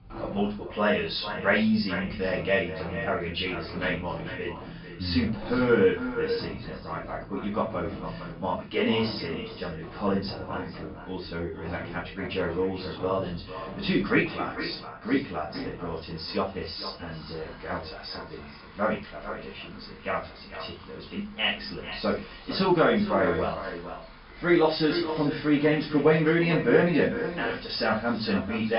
got multiple players raising their games. I mean, Perry NG is the main one who's been mm. superb this season at right back. But you've got both Mark McGuinness and Jamilu Collins at the back who also are in that category, Joe Rawls as well. And the two Greek lads, Greek lads they brought in, Siopis and uh, Gautas, have been very clever additions. And Gautas in particular has been excellent. So it's all going very well. Three losses from three games for Wayne Rooney and Birmingham. After Southampton beat